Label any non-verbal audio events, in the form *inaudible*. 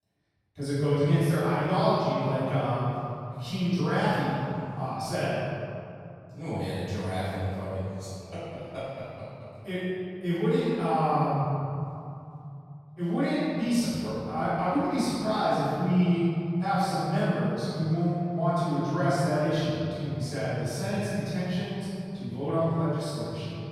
it goes against their ideology. Like um, Hakeem Giraffe uh, said, you no, know, he had a giraffe in the fucking. *laughs* it it wouldn't um it wouldn't be surprised I I wouldn't be surprised if we have some members who won't want to address that issue. Tooney said the Senate's intentions to vote on the legislation.